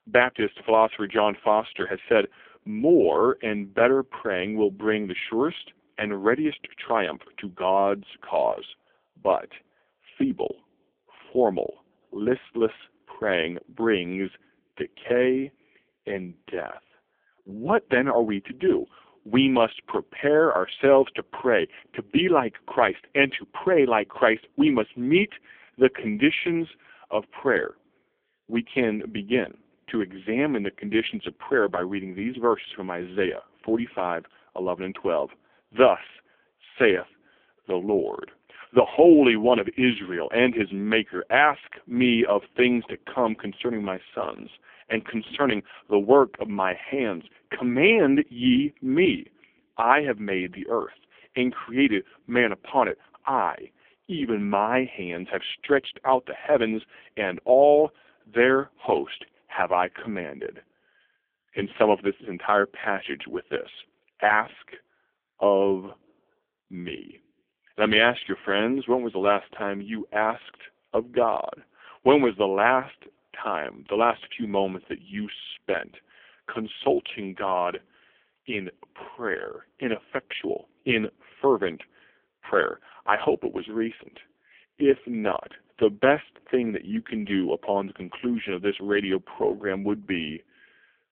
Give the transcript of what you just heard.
Baptist philosopher John Foster has said, More and better praying will bring the surest and readiest triumph to God's cause. But feeble, formal, listless praying brings decay and death. What then are we to do? We must prepare ourselves to pray, to be like Christ and to pray like Christ. We must meet the conditions of prayer. We can begin to examine the conditions of prayer by reading these verses from Isaiah 45:11 and 12. Thus saith the Lord, the Holy One of Israel, and his Maker, ask me of things to come concerning my sons, and concerning the work of my hands. Command ye me. I have made the earth, and created man upon it. I, even my hands, have stretched out the heavens, and all their host have I commanded. I can sum up this, this entire passage with this Ask of me. Let me ask your friends, when was the last time you asked of God? When was the last time, the last few moments that you spent consulting God in prayer, in effectual, in fervent prayer? I hope it was recent. If not, the best thing that you can do upon the conclusion of this radio program would be